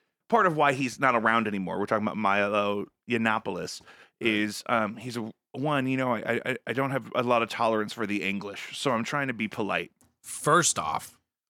part of why he's not around anymore we're talking about milo yiannopoulos is um, he's a one, you know, I, I I don't have a lot of tolerance for the English, so I'm trying to be polite. First off.